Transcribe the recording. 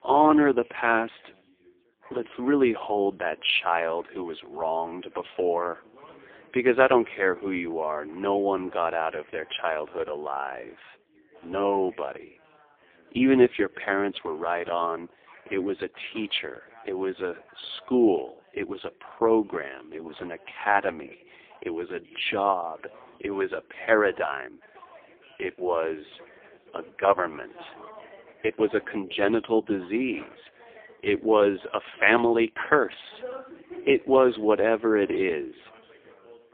honor the past. Let's really hold that child who was wronged before. Because I don't care who you are, no one got out of their childhood alive. Nobody. Even if your parents were right on, it was a teacher, it was a school, it was a program, it was an academy, it was a job, it was a paradigm. It was. A government. It was a congenital disease. It was a family curse. It was whatever it is.